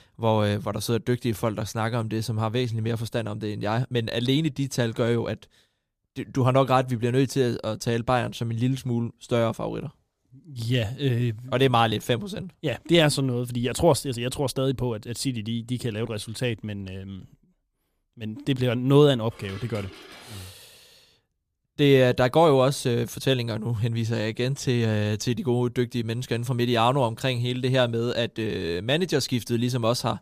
hvor, øh, hvor der sidder dygtige folk, der snakker om det, som har væsentligt mere forstand om det, end jeg. Men alene de tal gør jo, at du har nok ret, at vi bliver nødt til at tale Bayern som en lille smule større favoritter. Ja, øh, og det er meget lidt, 5%. Ja, det er sådan noget, fordi jeg tror, altså jeg tror stadig på, at CDD, de, de kan lave et resultat, men øh, men det bliver noget af en opgave, det gør det. Mm. det der går jo også uh, fortællinger nu, henviser jeg igen til, uh, til de gode, dygtige mennesker inden for Midt i Arno, omkring hele det her med, at uh, managerskiftet ligesom også har